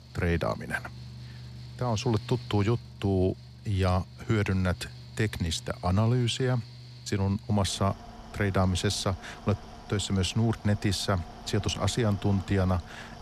treidaaminen. Tämä on sulle tuttu juttu ja hyödynnät teknistä analyysiä sinun omassa treidaamisessa. Olet töissä myös Nordnetissä sijoitusasiantuntijana